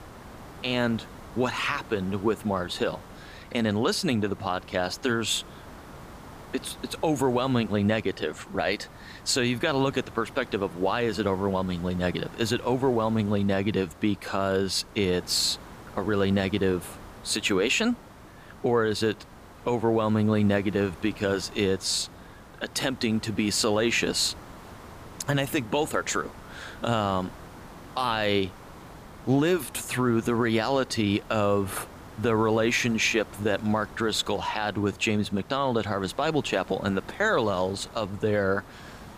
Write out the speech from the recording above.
and what happened with Mars Hill, and in listening to the podcast, there's. It's, it's overwhelmingly negative right so you've got to look at the perspective of why is it overwhelmingly negative is it overwhelmingly negative because it's a really negative situation or is it overwhelmingly negative because it's attempting to be salacious and i think both are true um, i lived through the reality of the relationship that Mark Driscoll had with James McDonald at Harvest Bible Chapel and the parallels of their